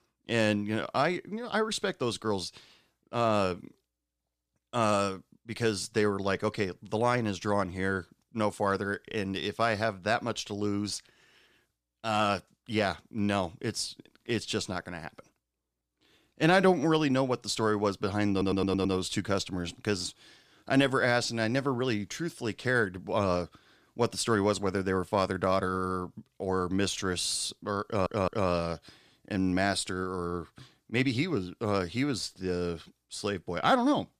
and you know i you know i respect those girls uh uh because they were like, okay, the line is drawn here, no farther and if I have that much to lose, uh, yeah, no, it's it's just not gonna happen. And I don't really know what the story was behind those two customers because I never asked and I never really truthfully cared uh, what the story was, whether they were father, daughter or mistress or uh, and master or maybe he was uh, he was the slave boy. I don't know.